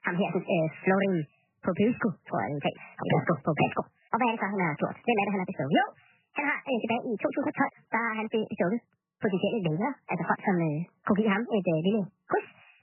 ham her, sådan, på Florin Popescu, tror jeg, det udtales. Popescu. Popescu. Ja. Og hvad er det så, han har gjort? Hvem er det, han har bestukket? Jo, han har øh, tilbage i 2012, der har han bestukket potentielle vælgere, altså folk, som øh, kunne give ham et øh, lille kryds